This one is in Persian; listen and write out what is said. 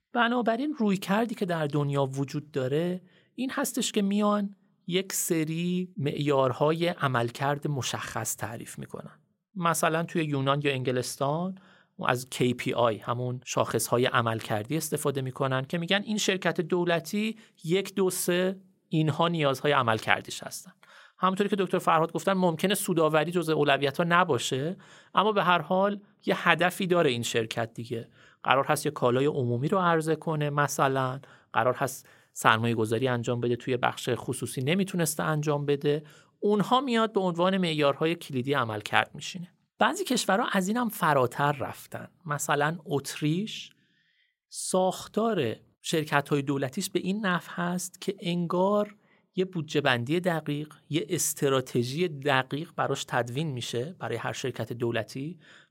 بنابراین روی کردی که در دنیا وجود داره این هستش که میان یک سری معیارهای عملکرد مشخص تعریف میکنن مثلا توی یونان یا انگلستان از KPI همون شاخصهای عملکردی استفاده میکنن که میگن این شرکت دولتی یک دو سه اینها نیازهای عملکردیش هستن همونطوری که دکتر فرهاد گفتن ممکنه سوداوری جزء اولویت ها نباشه اما به هر حال یه هدفی داره این شرکت دیگه قرار هست یه کالای عمومی رو عرضه کنه مثلا قرار هست سرمایه گذاری انجام بده توی بخش خصوصی نمیتونسته انجام بده اونها میاد به عنوان معیارهای کلیدی عمل کرد میشینه بعضی کشورها از این هم فراتر رفتن مثلا اتریش ساختار شرکت های دولتیش به این نفع هست که انگار یه بودجه بندی دقیق، یه استراتژی دقیق براش تدوین میشه برای هر شرکت دولتی